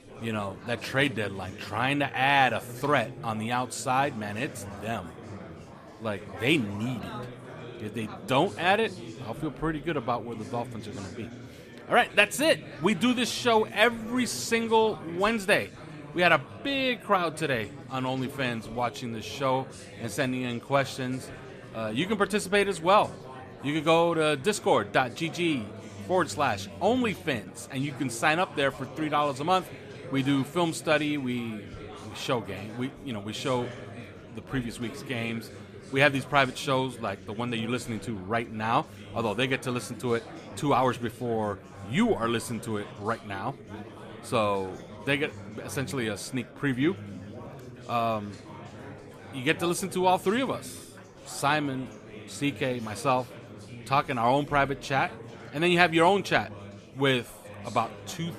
you know, that trade deadline trying to add a threat on the outside, man, it's them. Like they need it. If they don't add it i'll feel pretty good about where the dolphins are gonna be all right that's it we do this show every single wednesday we had a big crowd today on OnlyFans watching this show and sending in questions uh, you can participate as well you can go to discord.gg forward slash only and you can sign up there for $3 a month we do film study we we show game we you know we show th- the previous week's games we have these private shows like the one that you're listening to right now, although they get to listen to it two hours before you are listening to it right now. So they get essentially a sneak preview. Um, you get to listen to all three of us Simon, CK, myself talk in our own private chat. And then you have your own chat with about